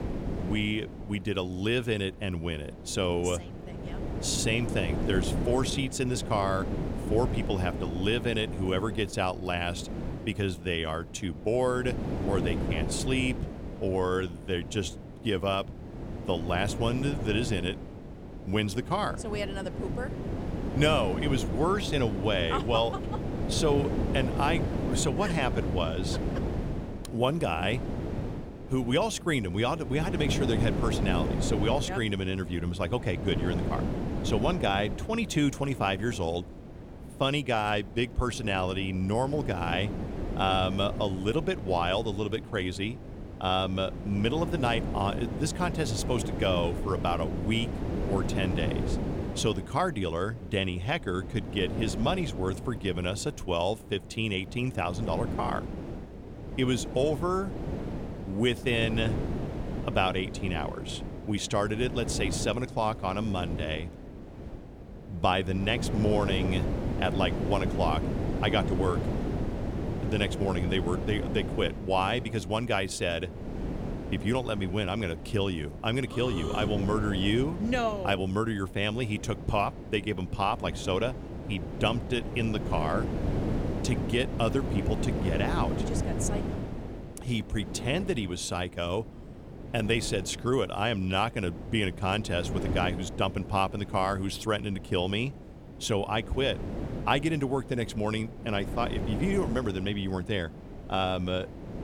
we we did a live in it and win it. So same thing, yep. Same thing. There's four seats in this car. Four people have to live in it whoever gets out last because they are too bored or they can't sleep or they just give up. The last one that is in it wins the car. So we had another pooper? No, it was worse in a way. Well, So and I, so what happened was, one guy, who we all screened him. We all we had to make sure they had personalities. So we all screened yep. him and interviewed him. It was like, okay, good. You're in the car. So one guy, 22, 25 years old, funny guy, big personality, normal guy, um, a little bit wild, a little bit crazy. Um, middle of the night. On, this contest is supposed to go for about a week or ten days. So the car dealer, Denny Hecker, could get his money's worth for giving us a twelve, fifteen, eighteen thousand dollar car. It was over within about eighteen hours. We started at, let's say, seven o'clock on a Monday. By the next morning, at like one o'clock, I got to work the next morning and they were they they quit. Why? Because one guy said if you don't let me win, I'm going to kill you. I'm going to kill you. I will murder you. No. I will murder your family. He took pop. They gave him pop like soda. He dumped it in the car to get other people to get out. He just got psycho. He pretended he was psycho and they said, screw it. I am not going to be in a contest with a guy who's dumping pop in the car, who's threatening to kill me. So I quit. I get into work the next morning and I thought, if, if you don't remember, then maybe you weren't there. Um, uh,